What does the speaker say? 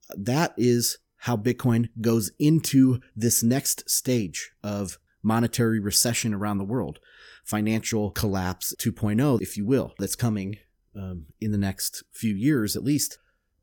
that is how Bitcoin goes into this next stage of monetary recession around the world, financial collapse 2.0, if you will, that's coming um, in the next few years, at least